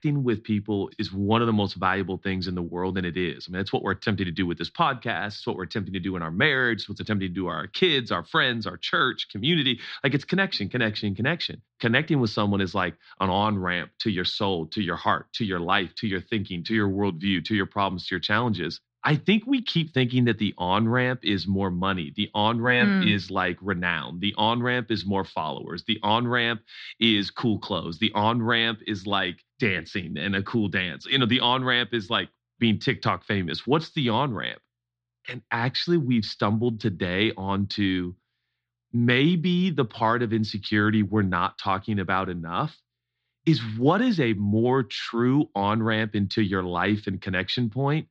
with people is one of the most valuable things in the world, then it is. I mean, that's what we're attempting to do with this podcast, It's what we're attempting to do in our marriage, it's what's it's attempting to do with our kids, our friends, our church, community. Like it's connection, connection, connection. Connecting with someone is like an on-ramp to your soul, to your heart, to your life, to your thinking, to your worldview, to your problems, to your challenges. I think we keep thinking that the on ramp is more money. The on ramp mm. is like renown. The on ramp is more followers. The on ramp is cool clothes. The on ramp is like dancing and a cool dance. You know, the on ramp is like being TikTok famous. What's the on ramp? And actually, we've stumbled today onto maybe the part of insecurity we're not talking about enough is what is a more true on ramp into your life and connection point?